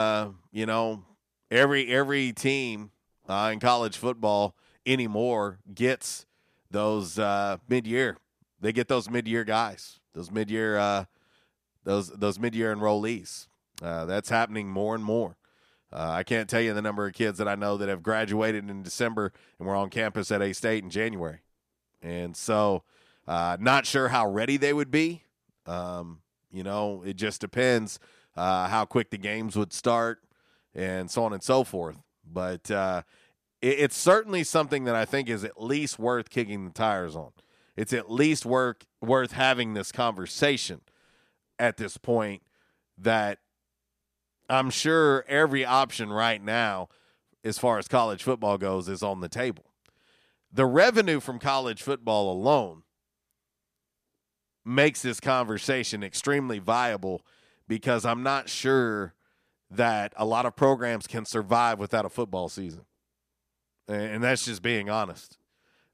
You know, every every team uh, in college football anymore gets those uh, mid year. They get those mid year guys, those mid year, uh, those those mid year enrollees. Uh, that's happening more and more. Uh, I can't tell you the number of kids that I know that have graduated in December and were on campus at a state in January, and so uh, not sure how ready they would be. Um, you know, it just depends uh, how quick the games would start, and so on and so forth. But uh, it, it's certainly something that I think is at least worth kicking the tires on. It's at least worth worth having this conversation at this point that I'm sure every option right now, as far as college football goes is on the table. The revenue from college football alone, makes this conversation extremely viable because i'm not sure that a lot of programs can survive without a football season and that's just being honest